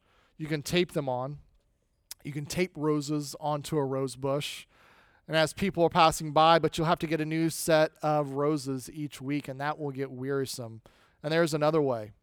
you can tape them on you can tape roses onto a rose bush and as people are passing by but you'll have to get a new set of roses each week and that will get wearisome and there's another way